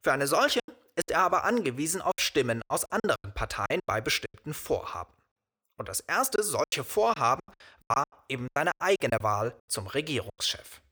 Für eine solche ist er aber angewiesen auf Stimmen aus anderen Parteien bei bestimmten Vorhaben. Und das erste solche Vorhaben war eben seine eigene Wahl zum Regierungschef.